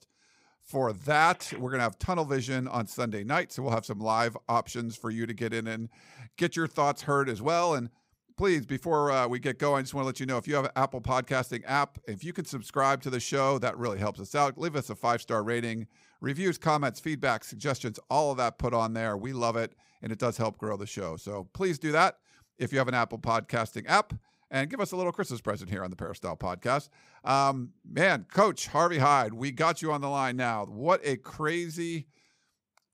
for that. We're going to have tunnel vision on Sunday night. So we'll have some live options for you to get in and get your thoughts heard as well. And Please, before uh, we get going, I just want to let you know if you have an Apple Podcasting app, if you could subscribe to the show, that really helps us out. Leave us a five star rating, reviews, comments, feedback, suggestions, all of that put on there. We love it, and it does help grow the show. So please do that if you have an Apple Podcasting app and give us a little Christmas present here on the Peristyle Podcast. Um, man, Coach Harvey Hyde, we got you on the line now. What a crazy